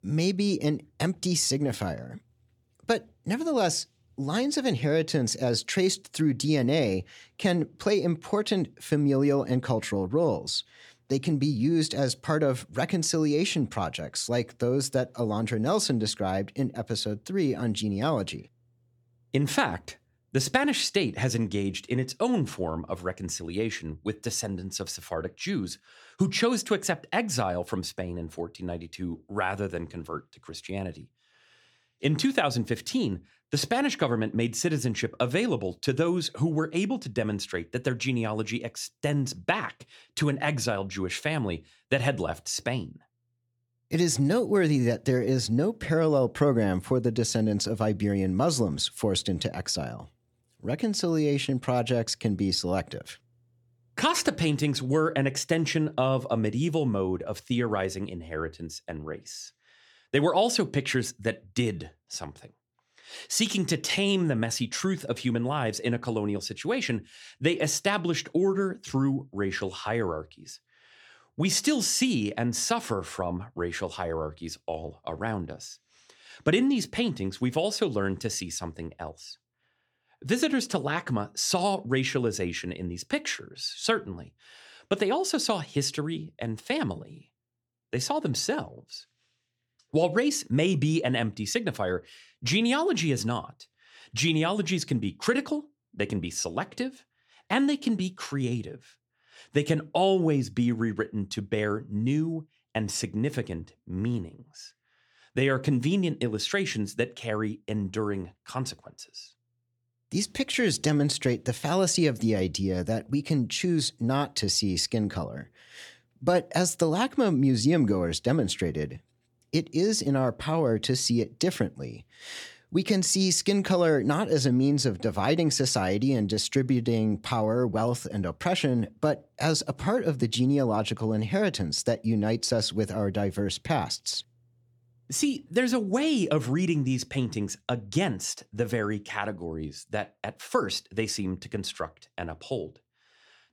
may be an empty signifier. But nevertheless, lines of inheritance as traced through DNA can play important familial and cultural roles. They can be used as part of reconciliation projects like those that Alondra Nelson described in episode 3 on genealogy. In fact, the Spanish state has engaged in its own form of reconciliation with descendants of Sephardic Jews who chose to accept exile from Spain in 1492 rather than convert to Christianity. In 2015, the Spanish government made citizenship available to those who were able to demonstrate that their genealogy extends back to an exiled Jewish family that had left Spain. It is noteworthy that there is no parallel program for the descendants of Iberian Muslims forced into exile. Reconciliation projects can be selective. Costa paintings were an extension of a medieval mode of theorizing inheritance and race. They were also pictures that did something. Seeking to tame the messy truth of human lives in a colonial situation, they established order through racial hierarchies. We still see and suffer from racial hierarchies all around us. But in these paintings, we've also learned to see something else. Visitors to LACMA saw racialization in these pictures, certainly, but they also saw history and family, they saw themselves. While race may be an empty signifier, genealogy is not. Genealogies can be critical, they can be selective, and they can be creative. They can always be rewritten to bear new and significant meanings. They are convenient illustrations that carry enduring consequences. These pictures demonstrate the fallacy of the idea that we can choose not to see skin color. But as the LACMA museum goers demonstrated, it is in our power to see it differently. We can see skin color not as a means of dividing society and distributing power, wealth, and oppression, but as a part of the genealogical inheritance that unites us with our diverse pasts. See, there's a way of reading these paintings against the very categories that at first they seem to construct and uphold.